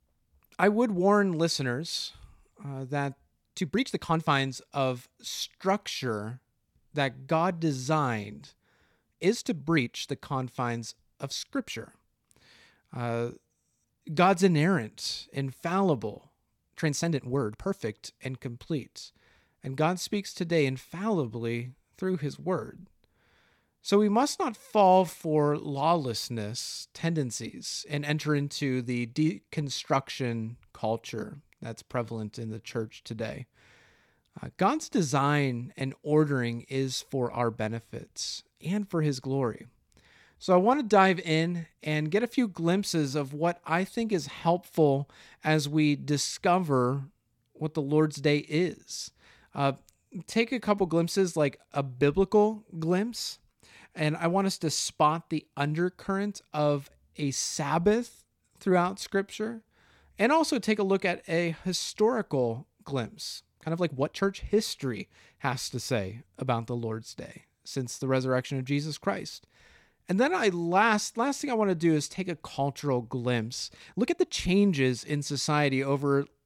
I would warn listeners uh, that to breach the confines of structure that God designed is to breach the confines of Scripture. Uh, God's inerrant, infallible, transcendent word, perfect and complete. And God speaks today infallibly through his word. So we must not fall for lawlessness tendencies and enter into the deconstruction culture that's prevalent in the church today. Uh, God's design and ordering is for our benefits and for his glory. So, I want to dive in and get a few glimpses of what I think is helpful as we discover what the Lord's Day is. Uh, take a couple glimpses, like a biblical glimpse, and I want us to spot the undercurrent of a Sabbath throughout Scripture, and also take a look at a historical glimpse, kind of like what church history has to say about the Lord's Day since the resurrection of Jesus Christ and then i last last thing i want to do is take a cultural glimpse look at the changes in society over